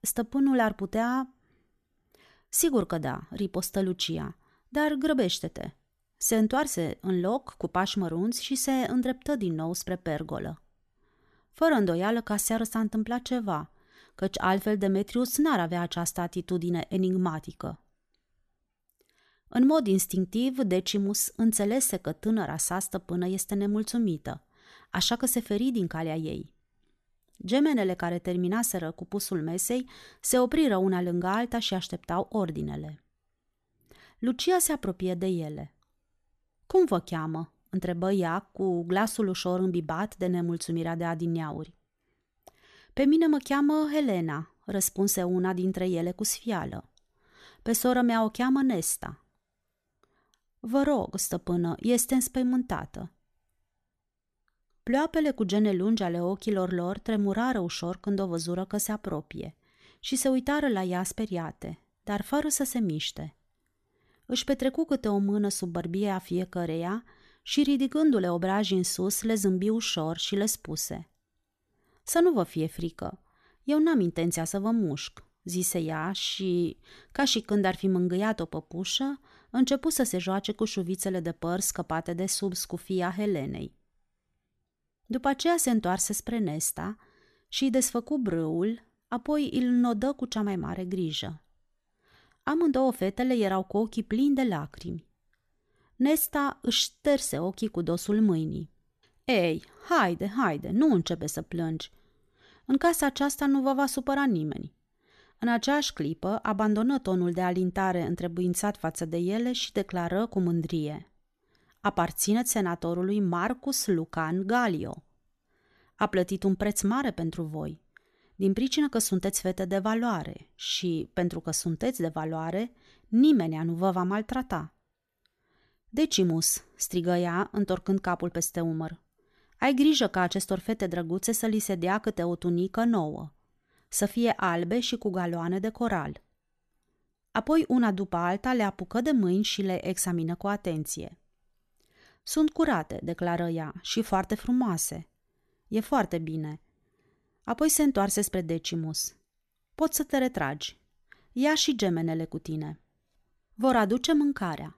Stăpânul ar putea, Sigur că da, ripostă Lucia, dar grăbește-te. Se întoarse în loc cu pași mărunți și se îndreptă din nou spre pergolă. Fără îndoială ca seară s-a întâmplat ceva, căci altfel Demetrius n-ar avea această atitudine enigmatică. În mod instinctiv, Decimus înțelese că tânăra sa stăpână este nemulțumită, așa că se feri din calea ei. Gemenele care terminaseră cu pusul mesei se opriră una lângă alta și așteptau ordinele. Lucia se apropie de ele. Cum vă cheamă?" întrebă ea cu glasul ușor îmbibat de nemulțumirea de adineauri. Pe mine mă cheamă Helena," răspunse una dintre ele cu sfială. Pe sora mea o cheamă Nesta." Vă rog, stăpână, este înspăimântată," Pleoapele cu gene lungi ale ochilor lor tremurară ușor când o văzură că se apropie și se uitară la ea speriate, dar fără să se miște. Își petrecu câte o mână sub bărbie a fiecăreia și ridicându-le obraji în sus, le zâmbi ușor și le spuse. Să nu vă fie frică, eu n-am intenția să vă mușc, zise ea și, ca și când ar fi mângâiat o păpușă, începu să se joace cu șuvițele de păr scăpate de sub scufia Helenei. După aceea se întoarse spre Nesta și îi desfăcu brâul, apoi îl nodă cu cea mai mare grijă. Amândouă fetele erau cu ochii plini de lacrimi. Nesta își șterse ochii cu dosul mâinii. Ei, haide, haide, nu începe să plângi. În casa aceasta nu vă va supăra nimeni. În aceași clipă, abandonă tonul de alintare întrebuințat față de ele și declară cu mândrie aparține senatorului Marcus Lucan Galio. A plătit un preț mare pentru voi, din pricină că sunteți fete de valoare și, pentru că sunteți de valoare, nimeni nu vă va maltrata. Decimus, strigă ea, întorcând capul peste umăr, ai grijă ca acestor fete drăguțe să li se dea câte o tunică nouă, să fie albe și cu galoane de coral. Apoi una după alta le apucă de mâini și le examină cu atenție. Sunt curate, declară ea, și foarte frumoase. E foarte bine. Apoi se întoarse spre Decimus. Poți să te retragi. Ia și gemenele cu tine. Vor aduce mâncarea.